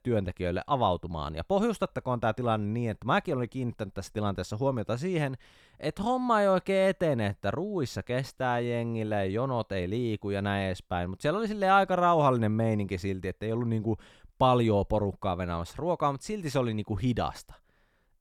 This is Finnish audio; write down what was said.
työntekijöille avautumaan. Ja pohjustattakoon tämä tilanne niin, että mäkin olin kiinnittänyt tässä tilanteessa huomiota siihen, että homma ei oikein etene, että ruuissa kestää jengille, jonot ei liiku ja näin edespäin. Mutta siellä oli sille aika rauhallinen meininki silti, että ei ollut niinku paljon porukkaa venäämässä ruokaa, mutta silti se oli niinku hidasta